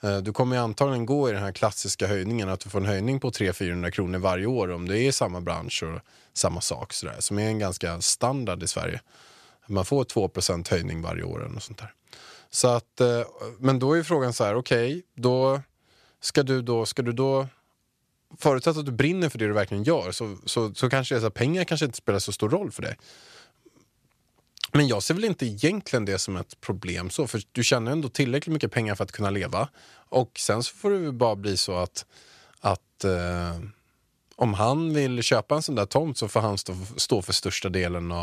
Du kommer antagligen gå i den här klassiska höjningen att du får en höjning på 300-400 kronor varje år om det är samma bransch och samma sak sådär, som är en ganska standard i Sverige. Man får 2% höjning varje år och sånt där. Så men då är ju frågan så här, okej, okay, då ska du då, ska du då Förutsatt att du brinner för det du verkligen gör så, så, så kanske det så att pengar kanske inte spelar så stor roll för dig. Men jag ser väl inte egentligen det som ett problem så för du tjänar ändå tillräckligt mycket pengar för att kunna leva och sen så får det bara bli så att att eh, om han vill köpa en sån där tomt så får han stå, stå för största delen